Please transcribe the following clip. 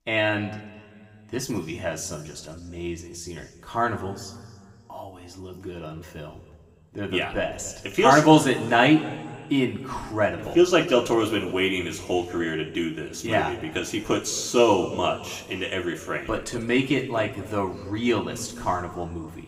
And this movie has some just amazing scenery. Carnivals always look good on film. They're the yeah. best. It feels Carnivals like, at night, incredible. It feels like Del Toro's been waiting his whole career to do this movie yeah. because he puts so much into every frame. But to make it like the realest carnival movie,